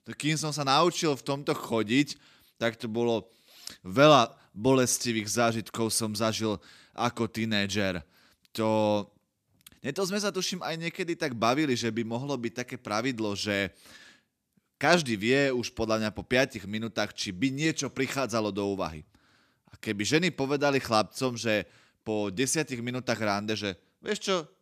Kým som sa naučil v tomto chodiť, tak to bolo veľa bolestivých zážitkov som zažil ako tínedžer. To... to sme sa tuším aj niekedy tak bavili, že by mohlo byť také pravidlo, že každý vie už podľa mňa po 5 minútach, či by niečo prichádzalo do úvahy. A keby ženy povedali chlapcom, že po 10 minútach rande, že vieš čo,